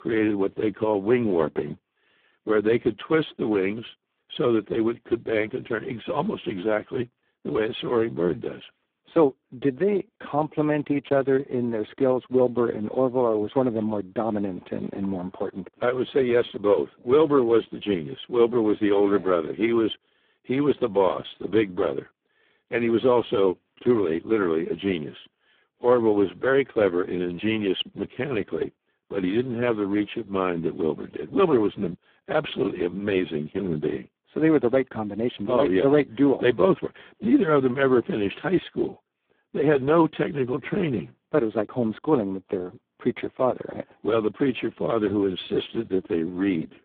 what they call wing warping, where they could twist the wings so that they would, could bank and turn ex- almost exactly the way a soaring bird does. So, did they complement each other in their skills, Wilbur and Orville, or was one of them more dominant and, and more important? I would say yes to both. Wilbur was the genius. Wilbur was the okay. older brother. He was, he was the boss, the big brother. And he was also truly, literally, a genius. Orville was very clever and ingenious mechanically, but he didn't have the reach of mind that Wilbur did. Wilbur was an absolutely amazing human being. So they were the right combination, the, oh, right, yeah. the right duo. They both were. Neither of them ever finished high school. They had no technical training. But it was like homeschooling with their preacher father, right? Well, the preacher father who insisted that they read.